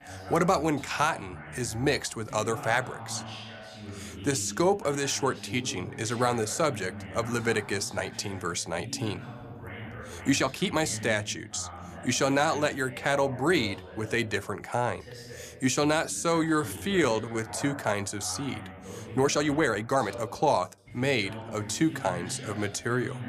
What about when cotton is mixed with other fabrics? The scope of this short teaching is around the subject of Leviticus 19 verse 19. You shall keep my statutes. You shall not let your cattle breed with a different kind. You shall not sow your field with two kinds of seed, nor shall you wear a garment of cloth made of two kinds of material.